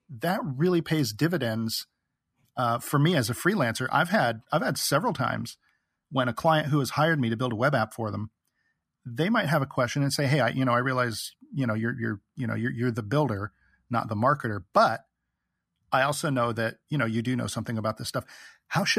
that really pays dividends. Uh, for me as a freelancer. I've had, I've had several times when a client who has hired me to build a web app for them, they might have a question and say, "Hey, I, you know I realize you know, you're, you're, you know, you're, you're the builder, not the marketer, but I also know that you know, you do know something about this stuff. How